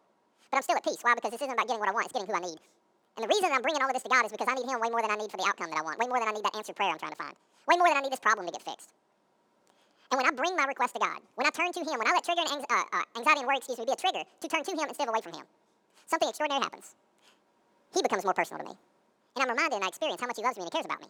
But I'm still at peace. Why? Because this isn't about getting what I want, it's getting who I need. And the reason that I'm bringing all of this to God is because I need Him way more than I need for the outcome that I want, way more than I need that answered prayer I'm trying to find, way more than I need this problem to get fixed. And when I bring my request to God, when I turn to Him, when I let trigger and anx- uh, uh, anxiety and worry, excuse me, be a trigger, to turn to Him instead of away from Him, something extraordinary happens. He becomes more personal to me. And I'm reminded and I experience how much he loves me and he cares about me.